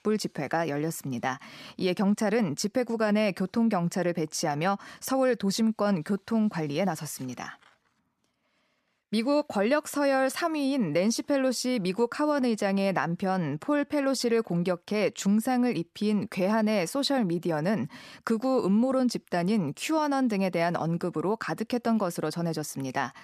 집회가 열렸습니다. 이에 경찰은 집회 구간에 교통경찰을 배치하며 서울 도심권 교통 관리에 나섰습니다. 미국 권력 서열 3위인 낸시 펠로시 미국 하원 의장의 남편 폴 펠로시를 공격해 중상을 입힌 괴한의 소셜 미디어는 그구 음모론 집단인 QAnon 등에 대한 언급으로 가득했던 것으로 전해졌습니다.